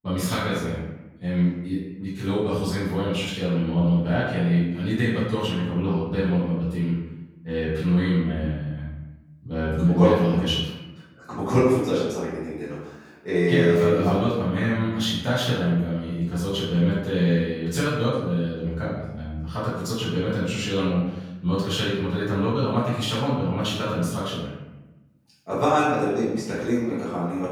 במשחק הזה הם יקלעו באחוזים גבוהים, אני חושב שתהיה לנו מאוד מאוד בעיה, כי אני, אני די בטוח שהם יקבלו הרבה מאוד מבטים פנויים מעבר לקשת. כמו כל קבוצה שמשחקת נגדנו. כן, אבל עוד פעם, השיטה שלהם גם היא כזאת שבאמת יוצרת בעיות למכבי. זו אחת הקבוצות שבאמת אני חושב שיהיה לנו מאוד קשה להתמודד איתם, לא ברמת הכישרון, ברמת שיטת המשחק שלהם. אבל אתם יודעים, מסתכלים ככה, אני עוד